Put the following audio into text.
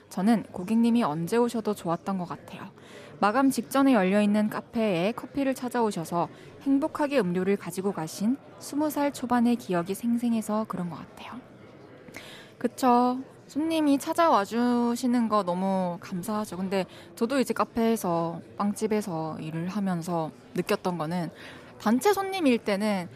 저는 고객님이 언제 오셔도 좋았던 것 같아요. 마감 직전에 열려 있는 카페에 커피를 찾아오셔서 행복하게 음료를 가지고 가신 20살 초반의 기억이 생생해서 그런 것 같아요. 그쵸? 손님이 찾아와 주시는 거 너무 감사하죠. 근데 저도 이제 카페에서 빵집에서 일을 하면서 느꼈던 거는 단체 손님일 때는